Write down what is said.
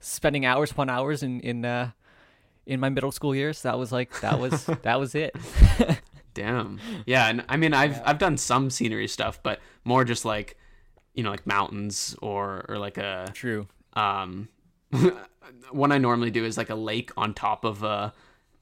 spending hours upon hours in in uh in my middle school years so that was like that was that was it damn yeah and I mean i've yeah. I've done some scenery stuff but more just like you know like mountains or or like a true um one i normally do is like a lake on top of a